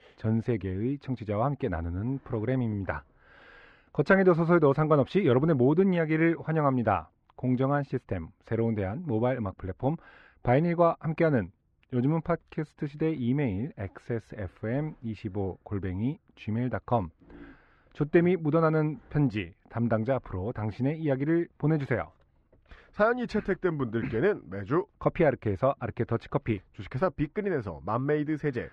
전세계의 청취자와 함께 나누는 프로그램입니다 거창해도 소소해도 상관없이 여러분의 모든 이야기를 환영합니다 공정한 시스템, 새로운 대한 모바일 음악 플랫폼, 바이닐과 함께하는 요즘은 팟캐스트 시대 이메일 accessfm25gmail.com 존댐이 묻어나는 편지, 담당자 앞으로 당신의 이야기를 보내주세요 사연이 채택된 분들께는 매주 커피 아르케에서 아르케 더치커피, 주식회사 비그린에서 만메이드 세제.